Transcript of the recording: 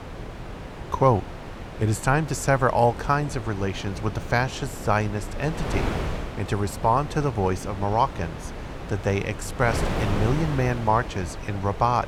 Quote it is time to sever all kinds of relations with the fascist Zionist entity and to respond to the voice of Moroccans that they expressed in million man marches in